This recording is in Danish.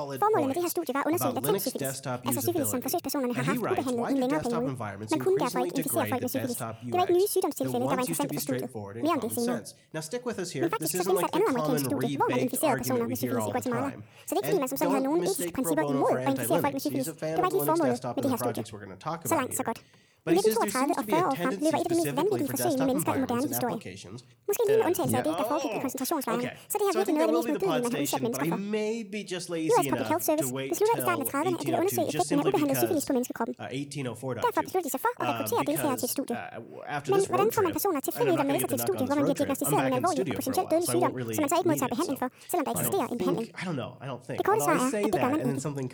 Formålet med det her studie var at undersøge latent syfilis, altså syfilis, som forsøgspersonerne har haft ubehandlet i en længere periode. Man kunne derfor ikke inficere folk med syfilis. Det var ikke nye sygdomstilfælde, der var interessante for studiet. Mere om det senere. Men faktisk så findes der et andet amerikansk studie, hvor man inficerede personer med syfilis i Guatemala. Så det er ikke fordi, man som sådan havde nogen etiske principper imod at inficere folk med syfilis. Det var bare ikke lige formålet med det her studie. Så langt, så godt. I 1932 og 40 år frem løber et af de mest vanvittige forsøg med mennesker i moderne historie. Måske lige med undtagelse af det, der foregik i koncentrationslejrene, så det her virkelig noget af det mest modbydelige, man har udsat mennesker for. US Public Health Service beslutter i starten af 30'erne, at de vil undersøge effekten af ubehandlet syfilis på menneskekroppen. Derfor beslutter de sig for at rekruttere deltagere til et studie, men hvordan får man personer til frivilligt at melde sig til et studie, hvor man bliver diagnostiseret med en alvorlig og potentielt dødelig sygdom, som man så ikke modtager behandling for, selvom der eksisterer en behandling? Det korte svar er, at det gør man ikke.